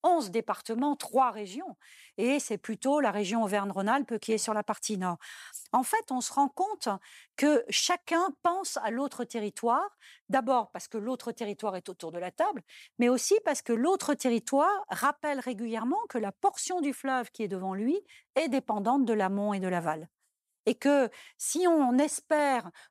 11 départements, 3 régions et c'est plutôt la région Auvergne-Rhône-Alpes qui est sur la partie nord. En fait, on se rend compte que chacun pense à l'autre territoire d'abord parce que l'autre territoire est autour de la table, mais aussi parce que l'autre territoire rappelle régulièrement que la portion du fleuve qui est devant lui est dépendante de l'amont et de l'aval. Et que si on espère,